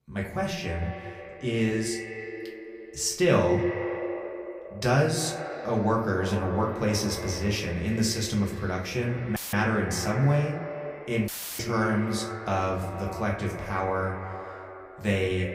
my question is still. Does a worker's and a workplace's position in the system of production matter in some way in terms of the collective power they